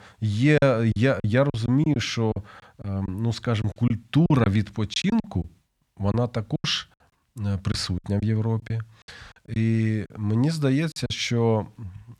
є, я, я розумію, що ну, скажімо, культура відпочинку, вона також присутня в Європі. І мені здається, що.